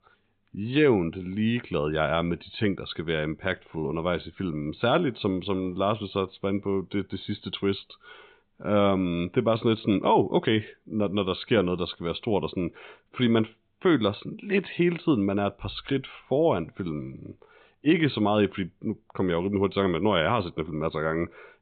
jævnt ligeglad jeg er... Med de ting der skal være impactful... Undervejs i filmen... Særligt som, som Lars vil så spænde på... Det, det sidste twist... Um, det er bare sådan lidt sådan, oh, okay, når, når, der sker noget, der skal være stort og sådan. Fordi man føler sådan lidt hele tiden, man er et par skridt foran filmen. Ikke så meget, fordi nu kommer jeg jo rimelig hurtigt til at med, nu jeg, jeg har set den her film masser af gange.